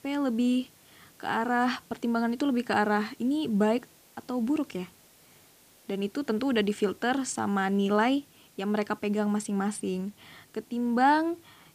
lebih ke arah pertimbangan itu lebih ke arah ini baik atau buruk ya. Dan itu tentu udah difilter sama nilai yang mereka pegang masing-masing. Ketimbang